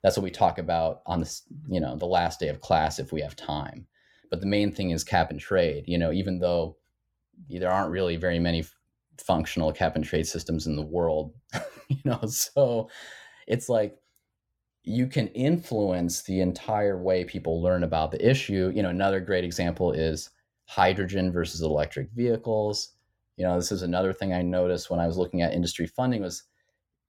that's what we talk about on this you know the last day of class if we have time but the main thing is cap and trade you know even though there aren't really very many f- functional cap and trade systems in the world you know so it's like you can influence the entire way people learn about the issue you know another great example is hydrogen versus electric vehicles you know this is another thing i noticed when i was looking at industry funding was